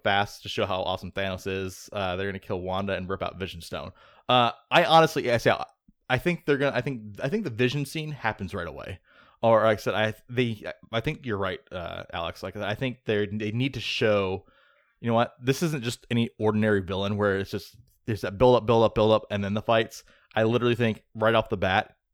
fast to show how awesome thanos is uh they're gonna kill wanda and rip out vision stone uh i honestly i yes, yeah, i think they're gonna i think i think the vision scene happens right away or like i said i the i think you're right uh alex like i think they they need to show you know what this isn't just any ordinary villain where it's just there's that build up build up build up and then the fights i literally think right off the bat